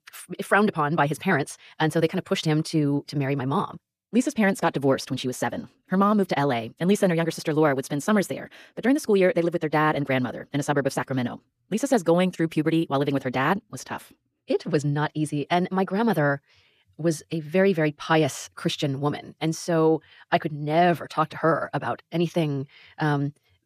um, frowned upon by his parents, and so they kind of pushed him to to marry my mom. Lisa's parents got divorced when she was seven. Her mom moved to l a, and Lisa and her younger sister, Laura, would spend summers there. But during the school year, they lived with their dad and grandmother in a suburb of Sacramento. Lisa says going through puberty while living with her dad was tough. It was not easy. And my grandmother, was a very, very pious Christian woman. And so I could never talk to her about anything um,